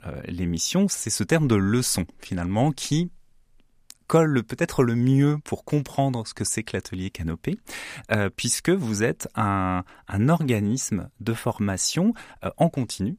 l'émission, c'est ce terme de leçon finalement qui colle peut-être le mieux pour comprendre ce que c'est que l'atelier canopé, euh, puisque vous êtes un, un organisme de formation euh, en continu